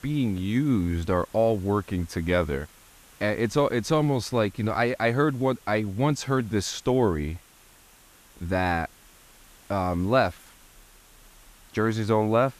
being used are all working together and it's it's almost like you know i, I heard one, i once heard this story that um left jersey's own left